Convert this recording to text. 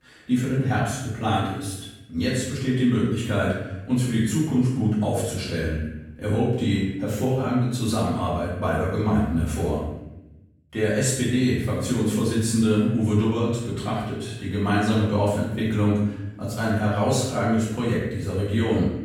die für den Herbst geplant ist. Jetzt besteht die Möglichkeit, uns für die Zukunft gut aufzustellen erhob die hervorragende Zusammenarbeit beider Gemeinden hervor. Der SPD-Fraktionsvorsitzende Uwe Dubbert betrachtet die gemeinsame Dorfentwicklung als ein herausragendes Projekt dieser Region,